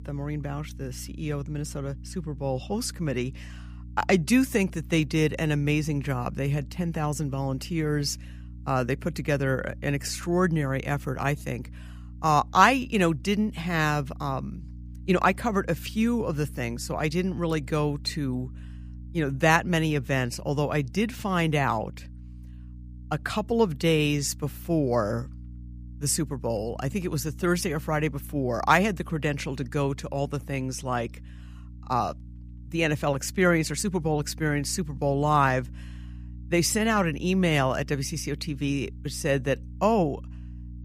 uh, Maureen Bausch, the CEO of the Minnesota Super Bowl host committee, I do think that they did an amazing job. They had ten thousand volunteers. Uh, they put together an extraordinary effort, I think. Uh, I, you know, didn't have um, you know, I covered a few of the things, so I didn't really go to you know, that many events, although I did find out a couple of days before the Super Bowl, I think it was the Thursday or Friday before, I had the credential to go to all the things like uh, the NFL experience or Super Bowl experience, Super Bowl live. They sent out an email at WCCO TV which said that, oh,